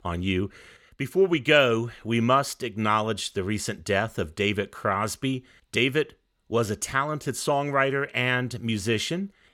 on you. Before we go, we must acknowledge the recent death of David Crosby. David was a talented songwriter and musician.